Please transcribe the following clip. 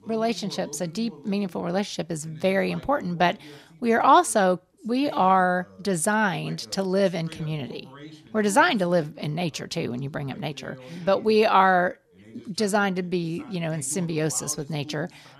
relationships a deep meaningful relationship is very important but we are also we are designed to live in community we're designed to live in nature too when you bring up nature mm-hmm. but we are Designed to be you know, in symbiosis with nature,